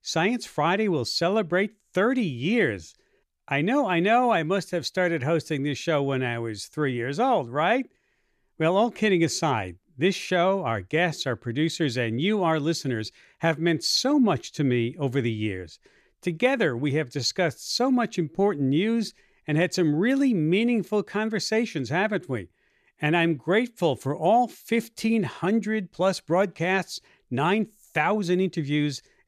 Science Friday will celebrate 30 years. I know, I know, I must have started hosting this show when I was three years old, right? Well, all kidding aside, this show, our guests, our producers, and you, our listeners, have meant so much to me over the years. Together, we have discussed so much important news and had some really meaningful conversations, haven't we? And I'm grateful for all 1,500 plus broadcasts, 9,000 interviews,